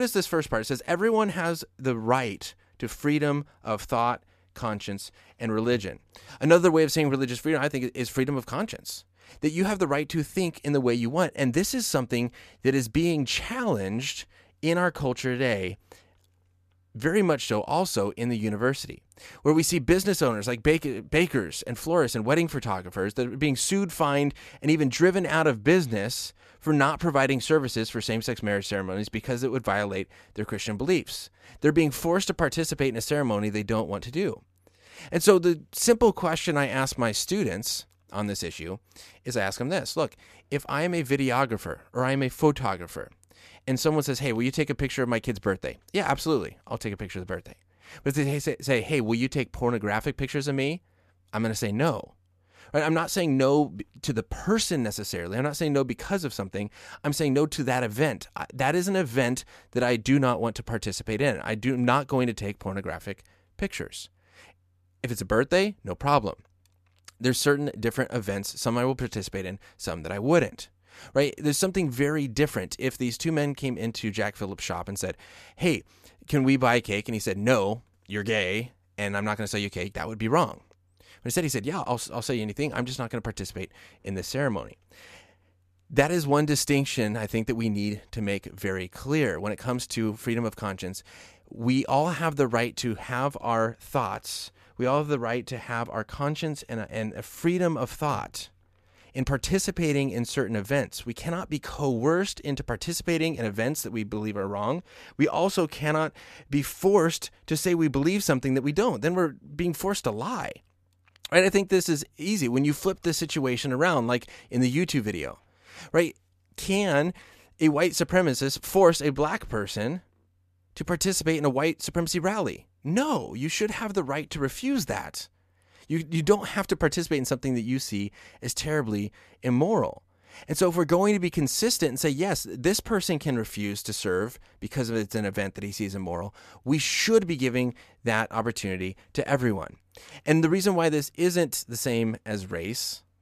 this first part. It says, Everyone has the right to freedom of thought, conscience, and religion. Another way of saying religious freedom, I think, is freedom of conscience that you have the right to think in the way you want. And this is something that is being challenged. In our culture today, very much so also in the university, where we see business owners like baker, bakers and florists and wedding photographers that are being sued, fined, and even driven out of business for not providing services for same sex marriage ceremonies because it would violate their Christian beliefs. They're being forced to participate in a ceremony they don't want to do. And so, the simple question I ask my students on this issue is I ask them this look, if I am a videographer or I am a photographer, and someone says, "Hey, will you take a picture of my kid's birthday?" Yeah, absolutely, I'll take a picture of the birthday. But if they say, "Hey, will you take pornographic pictures of me?" I'm gonna say no. I'm not saying no to the person necessarily. I'm not saying no because of something. I'm saying no to that event. That is an event that I do not want to participate in. I do not going to take pornographic pictures. If it's a birthday, no problem. There's certain different events. Some I will participate in. Some that I wouldn't. Right, there's something very different. If these two men came into Jack Phillips' shop and said, Hey, can we buy a cake? and he said, No, you're gay and I'm not going to sell you cake, that would be wrong. But instead, he said, Yeah, I'll, I'll sell you anything. I'm just not going to participate in the ceremony. That is one distinction I think that we need to make very clear when it comes to freedom of conscience. We all have the right to have our thoughts, we all have the right to have our conscience and a, and a freedom of thought in participating in certain events we cannot be coerced into participating in events that we believe are wrong we also cannot be forced to say we believe something that we don't then we're being forced to lie and right? i think this is easy when you flip this situation around like in the youtube video right can a white supremacist force a black person to participate in a white supremacy rally no you should have the right to refuse that you, you don't have to participate in something that you see as terribly immoral. And so, if we're going to be consistent and say, yes, this person can refuse to serve because it's an event that he sees immoral, we should be giving that opportunity to everyone. And the reason why this isn't the same as race,